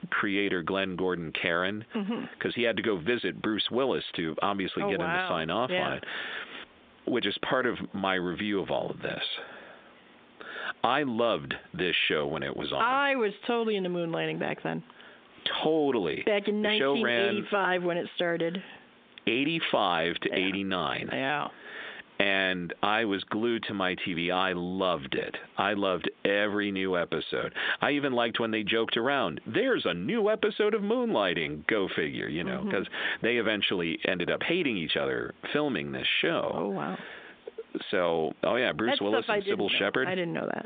creator, Glenn Gordon Caron, because mm-hmm. he had to go visit Bruce Willis to obviously oh, get wow. him to sign off yeah. on it, which is part of my review of all of this. I loved this show when it was on. I was totally into moonlighting back then. Totally. Back in the 1985, show ran- when it started. 85 to yeah. 89. Yeah. And I was glued to my TV. I loved it. I loved every new episode. I even liked when they joked around, there's a new episode of Moonlighting. Go figure, you know, because mm-hmm. they eventually ended up hating each other filming this show. Oh, wow. So, oh, yeah. Bruce That's Willis stuff and Sybil know. Shepard. I didn't know